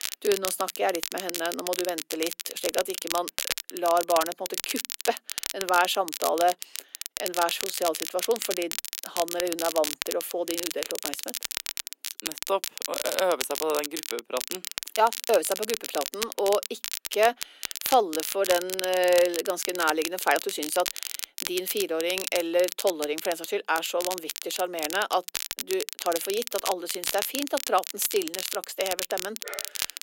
du nå snakker jeg litt med henne, nå må du vente litt. Slik at ikke man lar barnet på en måte kuppe enhver samtale, enhver sosial situasjon, fordi han eller hun er vant til å få din udelte oppmerksomhet. Nettopp. Og øve seg på den gruppepraten. Ja, øve seg på gruppepraten, og ikke falle for den ø, ganske nærliggende feil at du syns at din fireåring, eller tolvåring for den saks skyld, er så vanvittig sjarmerende at du tar det for gitt at alle syns det er fint at praten stilner straks det hever stemmen.